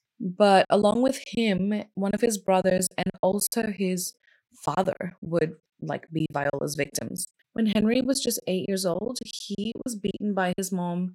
but along with him one of his brothers and also his father would like be violas victims when Henry was just eight years old, he was beaten by his mom,